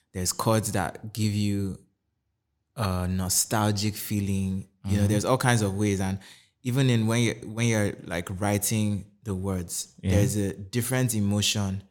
there's chords that give you a nostalgic feeling. you mm-hmm. know there's all kinds of ways and even in when you're, when you're like writing the words, yeah. there's a different emotion.